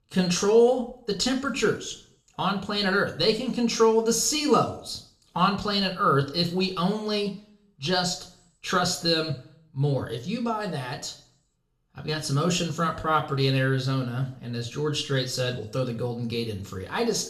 Control the temperatures on planet Earth. They can control the sea levels on planet Earth if we only just trust them more. If you buy that, I've got some oceanfront property in Arizona, and as George Strait said, we'll throw the Golden Gate in free. I just